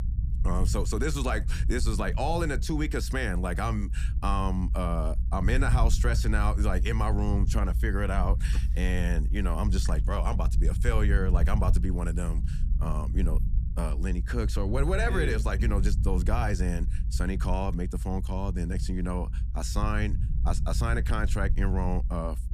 Um, so so this was like this was like all in a two week of span. Like I'm um uh I'm in the house stressing out, like in my room trying to figure it out. And you know I'm just like bro, I'm about to be a failure. Like I'm about to be one of them, um, you know, uh, Lenny cooks or whatever hey. it is. Like you know, just those guys. And Sonny called, make the phone call. Then next thing you know, I sign I, I sign a contract in Rome